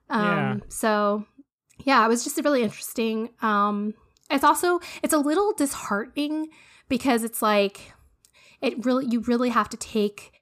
um yeah. so yeah, it was just a really interesting. Um, it's also it's a little disheartening because it's like it really you really have to take